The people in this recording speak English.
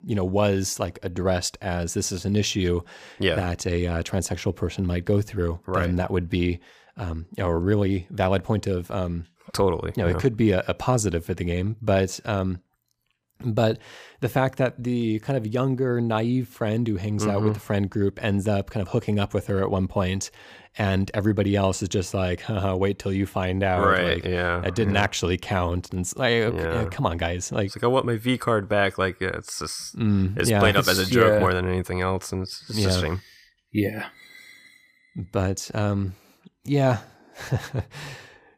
you know was like addressed as this is an issue yeah. that a uh, transsexual person might go through, right. then that would be um, you know, a really valid point of um, totally you No, know, yeah. it could be a, a positive for the game but um, but the fact that the kind of younger naive friend who hangs mm-hmm. out with the friend group ends up kind of hooking up with her at one point and everybody else is just like wait till you find out right like, yeah it didn't yeah. actually count and it's like yeah. come on guys like, it's like I want my v-card back like it's just mm, it's yeah, played it's up as yeah. a joke more than anything else and it's, it's yeah. just shame. yeah but um yeah